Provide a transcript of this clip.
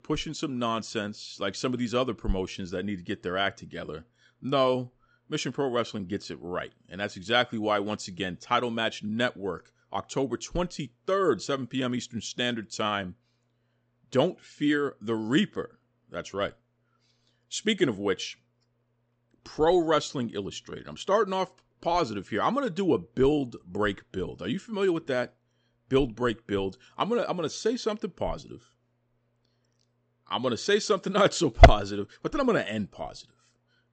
pushing some nonsense like some of these other promotions that need to get their act together. No, Mission Pro Wrestling gets it right. And that's exactly why, once again, Title Match Network. October twenty third, seven PM Eastern Standard Time. Don't fear the Reaper. That's right. Speaking of which, Pro Wrestling Illustrated. I'm starting off positive here. I'm gonna do a build break build. Are you familiar with that? Build break build. I'm gonna I'm gonna say something positive. I'm gonna say something not so positive, but then I'm gonna end positive.